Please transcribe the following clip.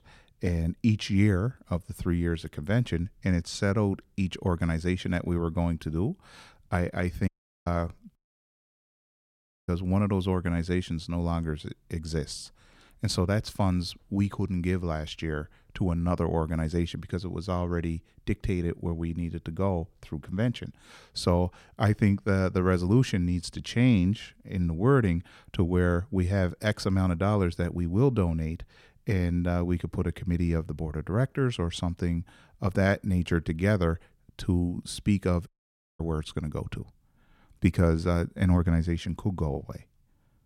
And each year of the three years of convention, and it settled each organization that we were going to do. I I think. Uh, because one of those organizations no longer exists, and so that's funds we couldn't give last year to another organization because it was already dictated where we needed to go through convention. So I think the the resolution needs to change in the wording to where we have X amount of dollars that we will donate, and uh, we could put a committee of the board of directors or something of that nature together to speak of year where it's going to go to because uh, an organization could go away